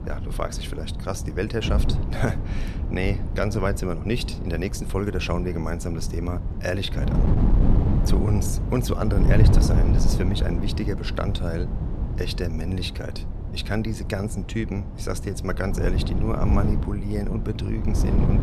Ja, du fragst dich vielleicht krass, die Weltherrschaft. nee, ganz so weit sind wir noch nicht. In der nächsten Folge, da schauen wir gemeinsam das Thema Ehrlichkeit an zu uns und zu anderen ehrlich zu sein, das ist für mich ein wichtiger Bestandteil echter Männlichkeit. Ich kann diese ganzen Typen, ich sag's dir jetzt mal ganz ehrlich, die nur am manipulieren und betrügen sind und